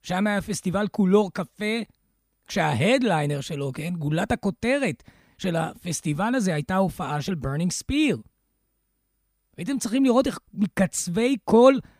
שם היה פסטיבל קולור קפה, כשההדליינר שלו, כן, גולת הכותרת של הפסטיבל הזה, הייתה הופעה של ברנינג ספיר. הייתם צריכים לראות איך מקצווי כל